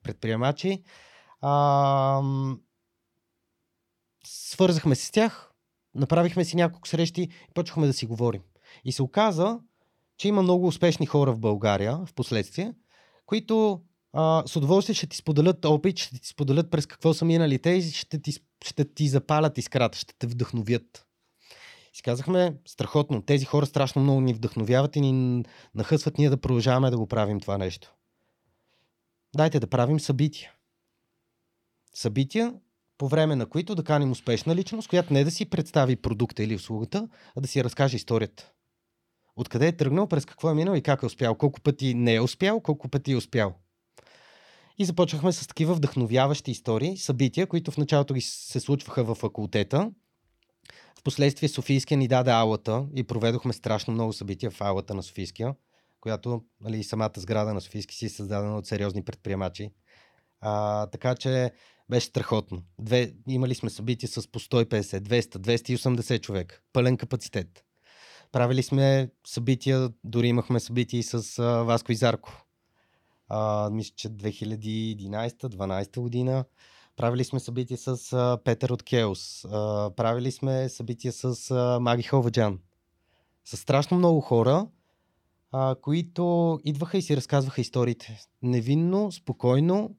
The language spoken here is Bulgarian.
предприемачи. А, свързахме се с тях, направихме си няколко срещи и почнахме да си говорим. И се оказа, че има много успешни хора в България в последствие, които а, с удоволствие ще ти споделят опит, ще ти споделят през какво са минали тези, ще ти, ще ти запалят искрата, ще те вдъхновят. Си казахме, страхотно, тези хора страшно много ни вдъхновяват и ни нахъсват ние да продължаваме да го правим това нещо. Дайте да правим събития. Събития, по време на които да каним успешна личност, която не да си представи продукта или услугата, а да си разкаже историята. Откъде е тръгнал, през какво е минал и как е успял, колко пъти не е успял, колко пъти е успял. И започнахме с такива вдъхновяващи истории, събития, които в началото ги се случваха в факултета, Впоследствие последствие Софийския ни даде аулата и проведохме страшно много събития в аулата на Софийския, която и самата сграда на Софийски си е създадена от сериозни предприемачи. А, така че беше страхотно. Две, имали сме събития с по 150, 200, 280 човека. Пълен капацитет. Правили сме събития, дори имахме събития и с а, Васко Изарко. Мисля, че 2011-2012 година. Правили сме събития с а, Петър от Кеос, а, правили сме събития с а, Маги Ховаджан. С страшно много хора, а, които идваха и си разказваха историите. Невинно, спокойно,